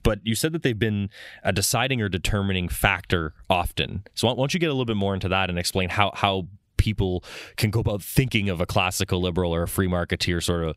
but you said that they've been a deciding or determining factor often. So, why don't you get a little bit more into that and explain how how people can go about thinking of a classical liberal or a free marketeer sort of